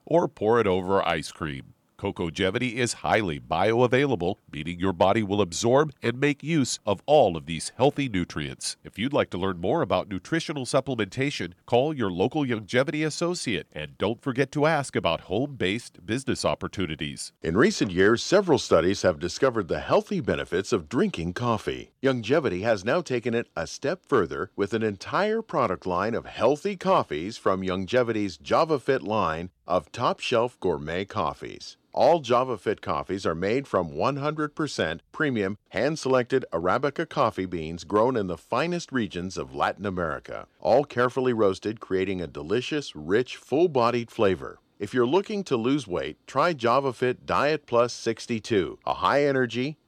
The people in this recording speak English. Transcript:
or pour it over ice cream. Coco is highly bioavailable, meaning your body will absorb and make use of all of these healthy nutrients. If you'd like to learn more about nutritional supplementation, call your local longevity associate and don't forget to ask about home based business opportunities. In recent years, several studies have discovered the healthy benefits of drinking coffee. Longevity has now taken it a step further with an entire product line of healthy coffees from Longevity's JavaFit line of top shelf gourmet coffees. All Java fit coffees are made from one hundred percent premium hand selected arabica coffee beans grown in the finest regions of Latin America, all carefully roasted creating a delicious rich full bodied flavor. If you're looking to lose weight, try JavaFit Diet Plus 62, a high energy,